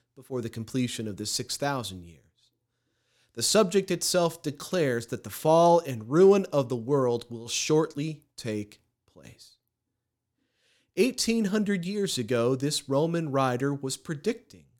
Before the completion of the 6,000 years, the subject itself declares that the fall and ruin of the world will shortly take place. 1800 years ago, this Roman writer was predicting